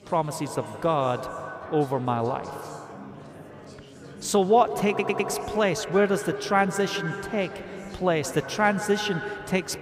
promises of God over my life. So, what takes place? Where does the transition take place? The transition takes